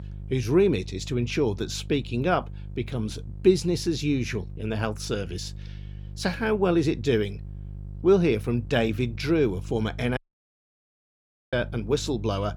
Whose remit is to ensure that speaking up becomes business as usual in the health service. So, how well is it doing? We'll hear from David Drew, a former NHS director and whistleblower